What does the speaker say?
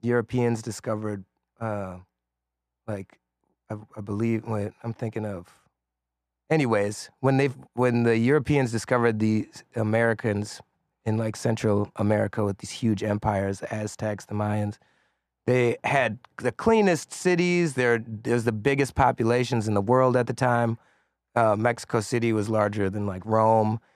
Europeans discovered uh like I believe what I'm thinking of. Anyways, when they when the Europeans discovered the Americans in like Central America with these huge empires, the Aztecs, the Mayans, they had the cleanest cities. There was the biggest populations in the world at the time. Uh, Mexico City was larger than like Rome.